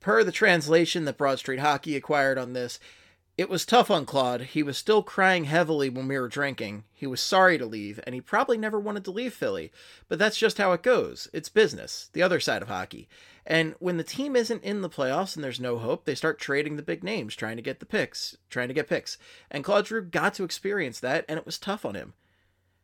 per the translation that Broad Street Hockey acquired on this. It was tough on Claude. He was still crying heavily when we were drinking. He was sorry to leave, and he probably never wanted to leave Philly. But that's just how it goes. It's business. The other side of hockey. And when the team isn't in the playoffs and there's no hope, they start trading the big names, trying to get the picks. Trying to get picks. And Claude Drew got to experience that, and it was tough on him.